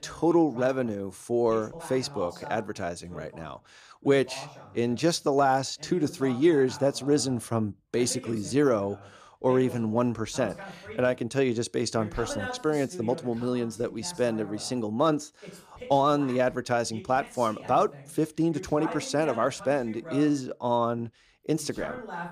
total revenue for Facebook advertising right now, which in just the last two to three years, that's risen from basically zero or even 1%. And I can tell you, just based on personal experience, the multiple millions that we spend every single month on the advertising platform, about 15 to 20% of our spend is on Instagram.